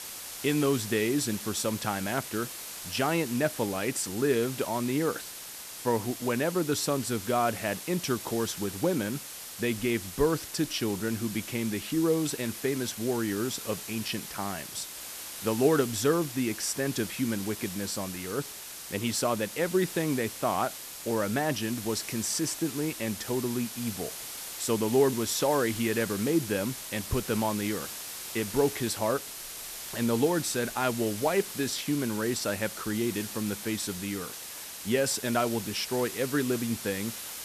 in those days, and for some time after, giant nephilites lived on the earth, for wh- whenever the sons of God had intercourse with women. They gave birth to children who became the heroes and famous warriors of ancient times. The Lord observed the extent of human wickedness on the earth, and he saw that everything they thought or imagined was consistently and totally evil. So the Lord was sorry he had ever made them and put them on the earth. It broke his heart. And the Lord said, I will wipe this human race I have created from the face of the earth. Yes, and I will destroy every living thing.